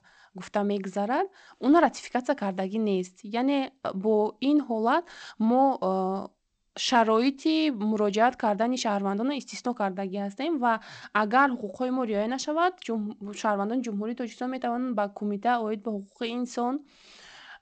гуфта мегузарад уна ратификатсия кардагӣ нест яъне бо ин ҳолат мо шароити муроҷиат кардани шаҳрвандона истисно кардагӣ ҳастем ва агар ҳуқуқҳои мо риоя нашавад шаҳрвандони ҷумҳурии тоҷикистон метавонанд ба кумита оид ба ҳуқуқи инсон